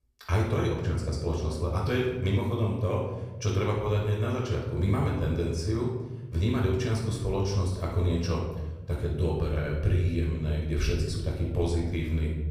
Aj to je občianská spoločnosť. A to je mimochodom to, čo treba povedať hneď na začiatku. My máme tendenciu vnímať občianskú spoločnosť ako niečo také dobré, príjemné, kde všetci sú takí pozitívni.